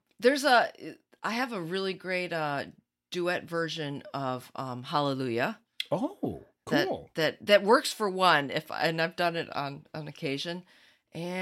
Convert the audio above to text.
there's a. I have a really great. Uh, duet version of um, hallelujah oh cool that, that that works for one if I, and i've done it on an occasion